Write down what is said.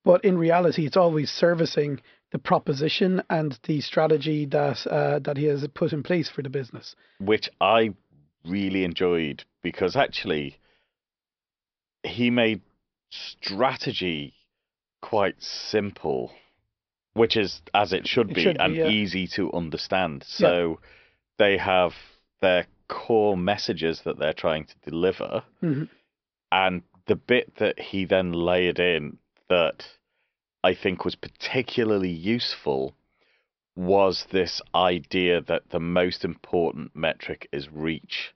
but in reality, it's always servicing the proposition and the strategy that uh, that he has put in place for the business, which I really enjoyed because actually. He made strategy quite simple, which is as it should be it should and be, yeah. easy to understand. So yep. they have their core messages that they're trying to deliver. Mm-hmm. And the bit that he then layered in that I think was particularly useful was this idea that the most important metric is reach.